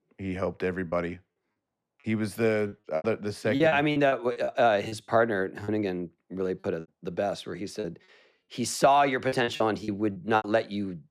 He helped everybody. He was the other the second. Yeah, I mean that uh, his partner Hoonigan. Really put it the best where he said he saw your potential and he would not let you.